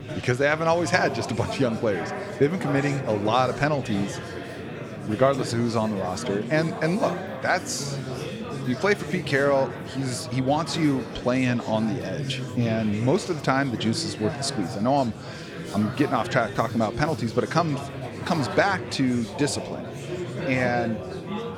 because they haven't always had just a bunch of young players, they've been committing a lot of penalties. Regardless of who's on the roster. And and look, that's you play for Pete Carroll, he's he wants you playing on the edge. And most of the time, the juice is worth the squeeze. I know I'm I'm getting off track talking about penalties, but it comes comes back to discipline. And